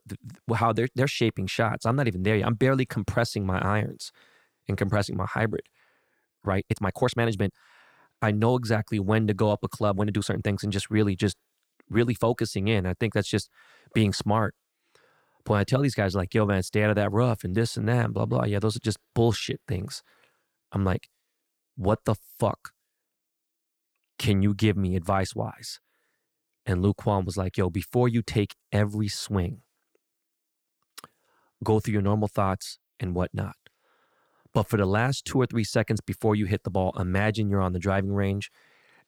th- th- how they're, they're shaping shots. I'm not even there yet. I'm barely compressing my irons and compressing my hybrid, right? It's my course management. I know exactly when to go up a club, when to do certain things, and just really, just really focusing in. I think that's just being smart. But when I tell these guys, like, yo, man, stay out of that rough and this and that, blah, blah. Yeah, those are just bullshit things. I'm like, what the fuck can you give me advice wise? And Luke Kwan was like, yo, before you take every swing, go through your normal thoughts and whatnot. But for the last two or three seconds before you hit the ball, imagine you're on the driving range